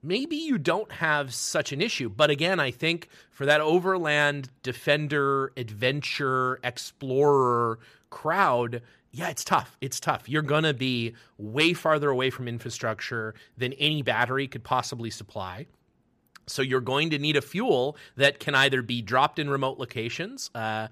Maybe you don't have such an issue. But again, I think for that overland defender, adventure, explorer crowd, yeah, it's tough. It's tough. You're going to be way farther away from infrastructure than any battery could possibly supply. So you're going to need a fuel that can either be dropped in remote locations, uh,